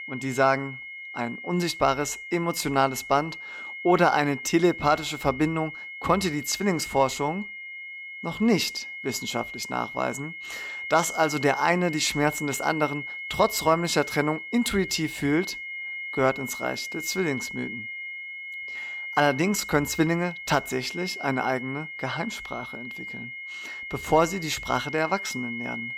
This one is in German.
Und die sagen, ein unsichtbares emotionales Band oder eine telepathische Verbindung konnte die Zwillingsforschung noch nicht wissenschaftlich nachweisen. Dass also der eine die Schmerzen des anderen trotz räumlicher Trennung intuitiv fühlt, gehört ins Reich der Zwillingsmythen. Allerdings können Zwillinge tatsächlich eine eigene Geheimsprache entwickeln, bevor sie die Sprache der Erwachsenen lernen.